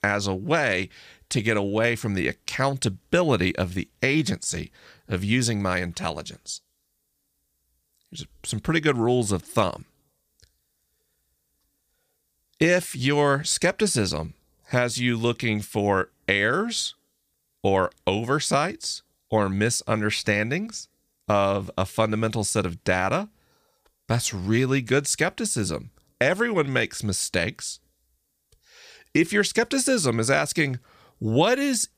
as a way to get away from the accountability of the agency of using my intelligence there's some pretty good rules of thumb if your skepticism has you looking for errors or oversights or misunderstandings of a fundamental set of data, that's really good skepticism. Everyone makes mistakes. If your skepticism is asking, what is